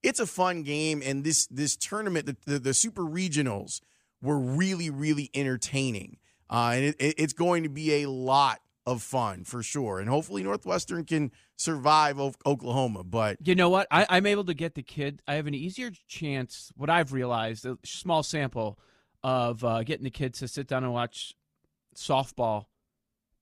it's a fun game, and this, this tournament, the, the the super regionals were really really entertaining. Uh, and it, it's going to be a lot of fun for sure and hopefully Northwestern can survive Oklahoma but you know what I, I'm able to get the kid I have an easier chance what I've realized a small sample of uh, getting the kids to sit down and watch softball